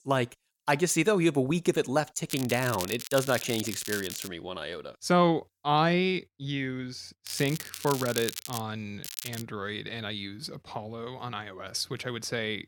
Like. I just see though you have a week of it left ticking down. It does not change the experience for me one iota. So I use Sync for Reddit on Android, and I use Apollo on iOS, which I would say,